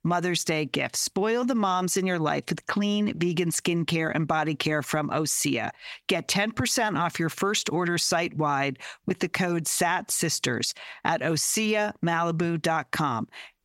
Mother's Day gift. Spoil the moms in your life with clean vegan skincare and body care from Osea. Get 10% off your first order site-wide with the code sat sisters at oseamalibu.com.